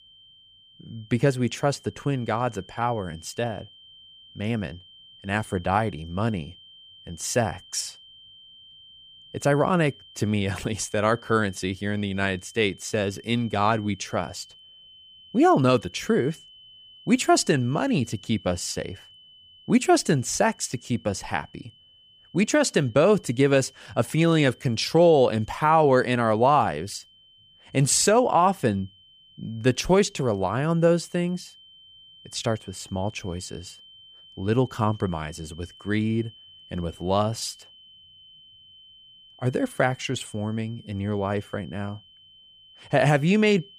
Because we trust the twin gods of power instead, Mammon and Aphrodite, money and sex. It's ironic to me, at least, that our currency here in the United States says, In God we trust. We all know the truth. We trust in money to keep us safe, we trust in sex to keep us happy, we trust in both to give us a feeling of control and power in our lives. And so often, the choice to rely on those things, it starts with small choices, little compromises with greed and with lust. Are there fractures forming in your life right now? Have you made